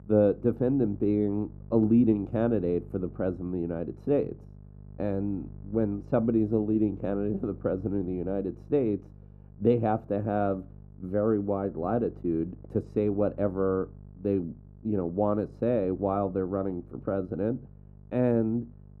the defendant being a leading candidate for the president of the United States, and when somebody's a leading candidate for the president of the United States, they have to have very wide latitude to say whatever they you know want to say while they're running for president, and